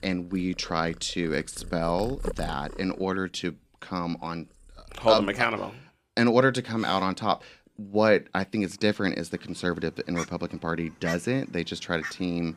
and we try to expel that in order to come on, hold uh, them accountable. In order to come out on top, what I think is different is the conservative and Republican party doesn't. They just try to team